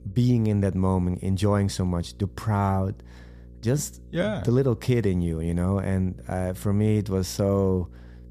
being in that moment, enjoying so much. The proud, just yeah. the little kid in you, you know. And uh, for me, it was so